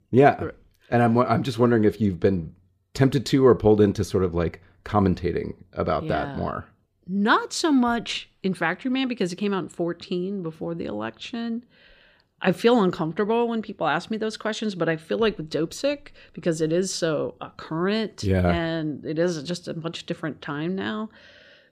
yeah and i'm I'm just wondering if you've been tempted to or pulled into sort of like commentating about yeah. that more. Not so much in Factory Man because it came out in 14 before the election. I feel uncomfortable when people ask me those questions, but I feel like with Dope Sick because it is so current yeah. and it is just a much different time now